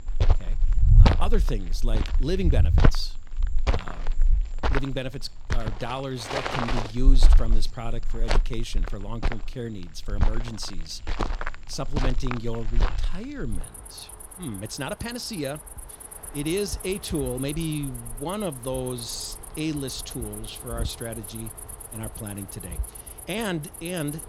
Okay. Uh, other things like living benefits. Uh, living benefits are dollars that can be used from this product for education, for long-term care needs, for emergencies, supplementing your retirement. Hmm, it's not a panacea. It is a tool. Maybe one of those a list tools for our strategy and our planning today and and